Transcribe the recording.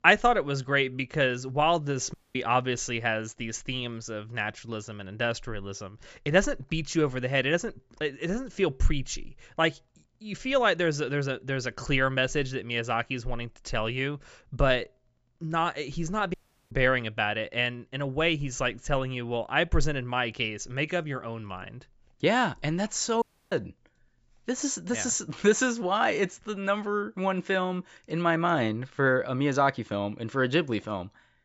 I thought it was great because while this movie obviously has these themes of naturalism and industrialism, it doesn't beat you over the head. It doesn't it doesn't feel preachy. Like you feel like there's a, there's a there's a clear message that Miyazaki is wanting to tell you, but not he's not being overbearing about it. And in a way he's like telling you, "Well, I presented my case. Make up your own mind." Yeah, and that's so good. This is, this, yeah. is, this is why it's the number 1 film in my mind for a Miyazaki film and for a Ghibli film.